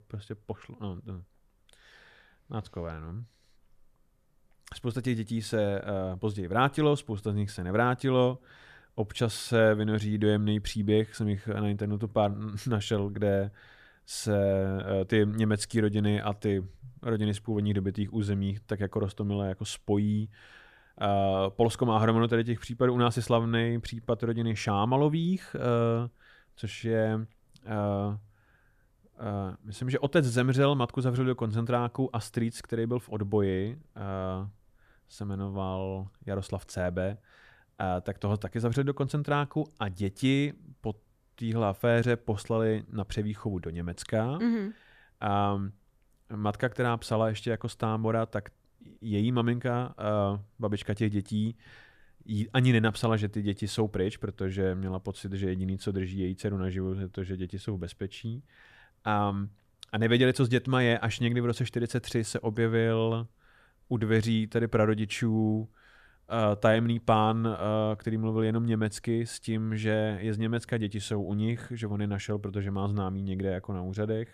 prostě pošlo. Náckové. No, no. No. Spousta těch dětí se později vrátilo, spousta z nich se nevrátilo občas se vynoří dojemný příběh, jsem jich na internetu pár našel, kde se ty německé rodiny a ty rodiny z původních dobytých území tak jako rostomilé jako spojí. Polsko má hromadu tedy těch případů. U nás je slavný případ rodiny Šámalových, což je... Myslím, že otec zemřel, matku zavřel do koncentráku a strýc, který byl v odboji, se jmenoval Jaroslav C.B., tak toho taky zavřeli do koncentráku a děti po téhle aféře poslali na převýchovu do Německa. Mm-hmm. A matka, která psala ještě jako z tak její maminka, babička těch dětí, ani nenapsala, že ty děti jsou pryč, protože měla pocit, že jediný, co drží její dceru na život, je to, že děti jsou v bezpečí. A nevěděli, co s dětma je, až někdy v roce 43 se objevil u dveří tady prarodičů, tajemný pán, který mluvil jenom německy s tím, že je z Německa, děti jsou u nich, že on je našel, protože má známý někde jako na úřadech